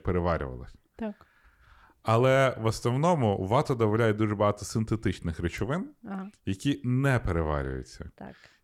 переварювалася. Але в основному вату доволяє дуже багато синтетичних речовин, ага. які не переварюються. Так.